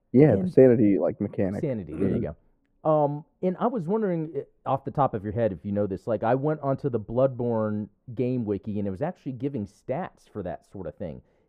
yeah and the sanity like mechanic sanity there you go um and i was wondering off the top of your head if you know this like i went onto the bloodborne game wiki and it was actually giving stats for that sort of thing